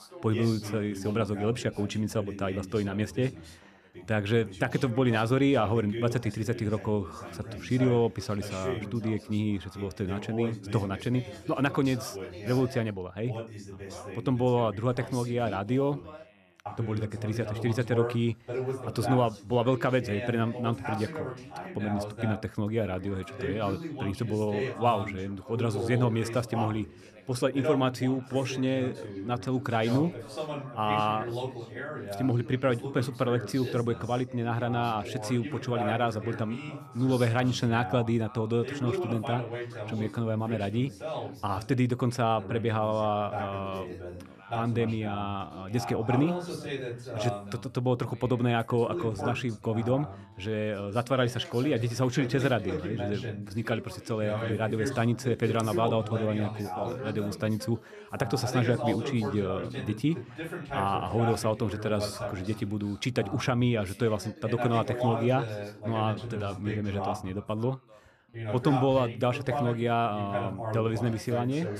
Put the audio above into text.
pohybujúci si obrázok je lepšie ako učebnica, lebo tá iba stojí na mieste. Takže takéto boli názory a hovorím, v 20. 30. rokoch sa to šírilo, písali sa štúdie, knihy, všetci boli z toho nadšení. Z toho nadšený. No a nakoniec revolúcia nebola, hej. Potom bola druhá technológia, rádio. To boli také 30. 40. roky a to znova bola veľká vec, hej. Pre nám, nám to príde ako pomerne stupina technológia, rádio, hej, čo to je, ale pre nich to bolo wow, že odrazu z jedného miesta ste mohli poslať informáciu plošne na celú krajinu a ste mohli pripraviť úplne super lekciu, ktorá bude kvalitne nahraná a všetci ju počúvali naraz a boli tam nulové hraničné náklady na toho dodatočného študenta, čo my ekonové máme radi. A vtedy dokonca prebiehala uh, pandémia uh, detskej obrny uh-huh. a že to, to, to bolo trochu podobné ako, ako s naším covidom, že zatvárali sa školy a deti sa učili cez radio, hej, že vznikali proste celé rádiové stanice, federálna vláda otvorila nejakú uh, rádiovú stanicu a takto sa snažili akýby, učiť uh, deti a, a hovorilo sa o tom, že teraz akože deti budú čítať ušami a že to je vlastne tá dokonalá technológia. No a teda my vieme, že to asi nedopadlo. Potom bola ďalšia technológia, televízne vysielanie.